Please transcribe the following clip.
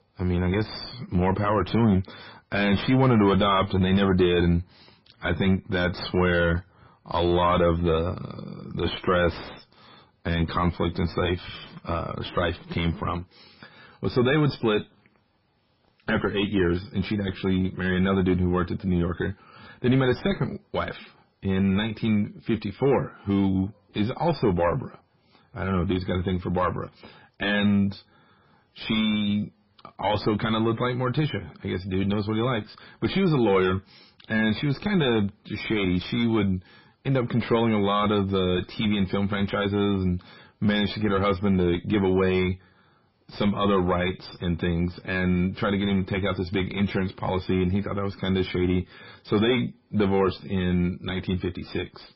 I mean, I guess more power to him, and she wanted to adopt, and they never did and I think that's where a lot of the the stress and conflict and safe uh strife came from well, so they would split after eight years, and she'd actually marry another dude who worked at The New Yorker. then he met a second wife in nineteen fifty four who is also Barbara. I don't know dude's got a thing for Barbara. And she also kind of looked like Morticia. I guess the Dude knows what he likes. But she was a lawyer and she was kind of shady. She would end up controlling a lot of the TV and film franchises and managed to get her husband to give away some other rights and things and try to get him to take out this big insurance policy. And he thought that was kind of shady. So they divorced in 1956.